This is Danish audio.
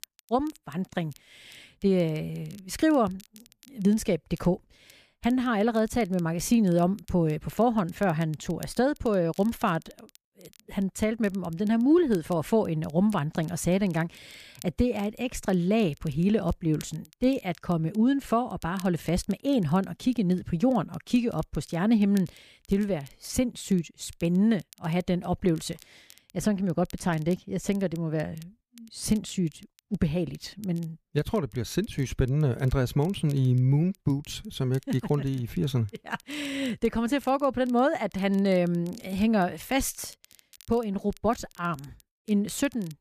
rumvandring. Det skriver videnskab.dk. Han har allerede talt med magasinet om på, øh, på forhånd, før han tog afsted på øh, rumfart. Han talte med dem om den her mulighed for at få en rumvandring og sagde dengang, at det er et ekstra lag på hele oplevelsen. Det at komme udenfor og bare holde fast med én hånd og kigge ned på jorden og kigge op på stjernehimlen, det vil være sindssygt spændende at have den oplevelse. Ja, sådan kan man jo godt betegne det ikke. Jeg tænker, det må være sindssygt. Men... jeg tror det bliver sindssygt spændende. Andreas Mogensen i Moon Boots, som jeg gik rundt i 80'erne. ja. Det kommer til at foregå på den måde at han øh, hænger fast på en robotarm, en 17